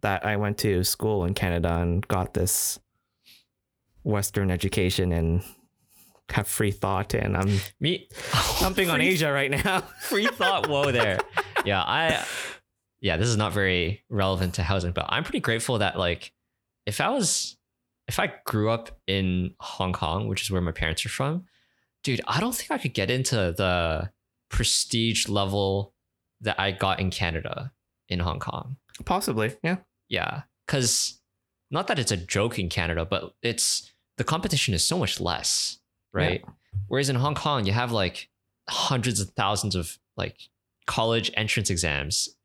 that I went to school in Canada and got this Western education and have free thought, and I'm me jumping oh, on free, Asia right now. free thought, whoa, there. yeah, I, yeah, this is not very relevant to housing, but I'm pretty grateful that, like, if I was, if I grew up in Hong Kong, which is where my parents are from, dude, I don't think I could get into the prestige level that I got in Canada in Hong Kong. Possibly, yeah. Yeah, because not that it's a joke in Canada, but it's the competition is so much less. Right. Yeah. Whereas in Hong Kong you have like hundreds of thousands of like college entrance exams